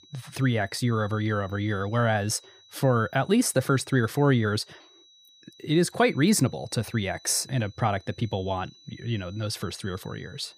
3X year over year over year, whereas – for at least the first three or four years, it is quite reasonable to 3x in a product that people want, you know, in those first three or four years.